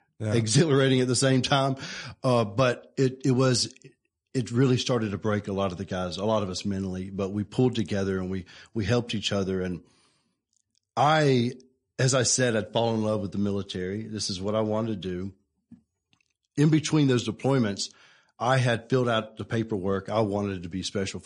yeah. exhilarating at the same time, uh, but it—it was—it really started to break a lot of the guys, a lot of us mentally. But we pulled together and we we helped each other. And I, as I said, I'd fallen in love with the military. This is what I wanted to do. In between those deployments, I had filled out the paperwork. I wanted to be special